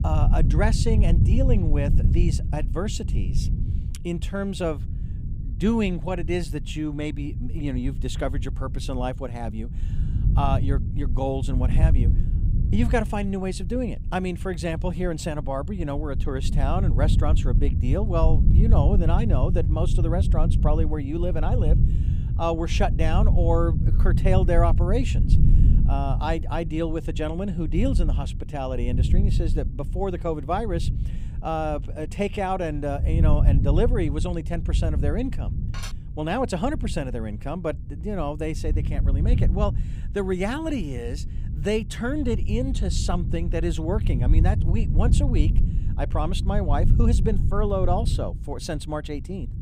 uh, addressing and dealing with these adversities in terms of doing what it is that you maybe, you know, you've discovered your purpose in life, what have you, uh, your, your goals and what have you. You've got to find new ways of doing it. I mean, for example, here in Santa Barbara, you know, we're a tourist town and restaurants are a big deal. Well, you know, then I know that most of the restaurants, probably where you live and I live, uh, were shut down or curtailed their operations. Uh, I, I deal with a gentleman who deals in the hospitality industry and he says that before the COVID virus, uh, takeout and uh, you know and delivery was only ten percent of their income. Well, now it's one hundred percent of their income, but you know they say they can't really make it. Well, the reality is, they turned it into something that is working. I mean, that we, once a week, I promised my wife, who has been furloughed also for, since March eighteenth.